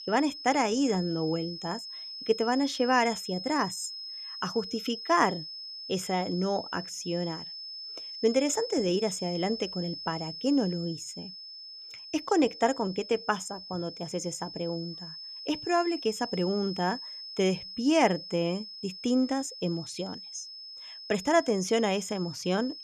que van a estar ahí dando vueltas y que te van a llevar hacia atrás a justificar esa no accionar. Lo interesante de ir hacia adelante con el para qué no lo hice es conectar con qué te pasa cuando te haces esa pregunta. Es probable que esa pregunta te despierte distintas emociones. Prestar atención a esa emoción